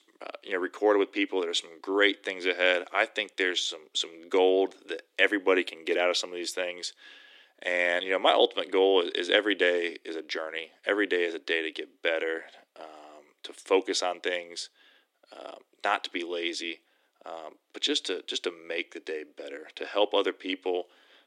uh, you know, recorded with people. There's some great things ahead. I think there's some some gold that everybody can get out of some of these things, and you know, my ultimate goal is, is every day is a journey. Every day is a day to get better, um, to focus on things, uh, not to be lazy, um, but just to just to make the day better, to help other people, uh,